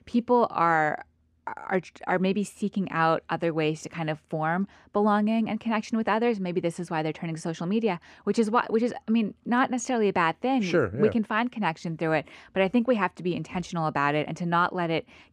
people are are, are maybe seeking out other ways to kind of form belonging and connection with others. Maybe this is why they're turning to social media, which is what, which is, I mean, not necessarily a bad thing. Sure, yeah. we can find connection through it, but I think we have to be intentional about it and to not let it